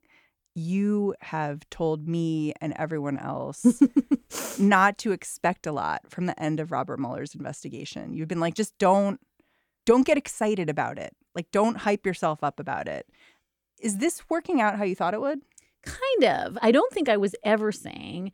you have told me and everyone else not to expect a lot from the end of robert mueller's investigation you've been like just don't don't get excited about it like don't hype yourself up about it is this working out how you thought it would Kind of. I don't think I was ever saying